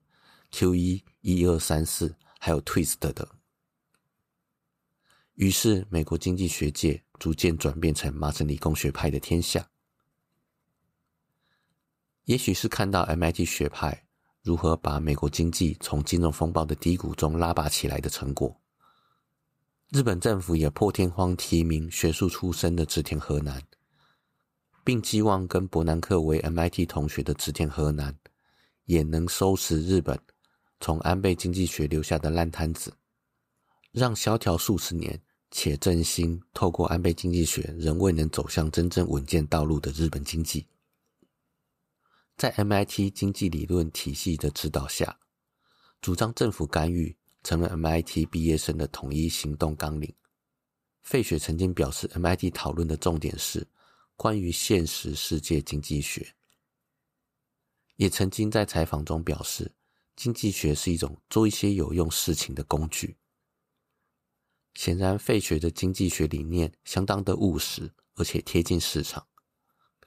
Q 1一二三四，还有 Twist 等，于是美国经济学界逐渐转变成麻省理工学派的天下。也许是看到 MIT 学派。如何把美国经济从金融风暴的低谷中拉拔起来的成果？日本政府也破天荒提名学术出身的池田河南，并寄望跟伯南克为 MIT 同学的池田河南，也能收拾日本从安倍经济学留下的烂摊子，让萧条数十年且振兴透过安倍经济学仍未能走向真正稳健道路的日本经济。在 MIT 经济理论体系的指导下，主张政府干预成了 MIT 毕业生的统一行动纲领。费雪曾经表示，MIT 讨论的重点是关于现实世界经济学。也曾经在采访中表示，经济学是一种做一些有用事情的工具。显然，费雪的经济学理念相当的务实，而且贴近市场。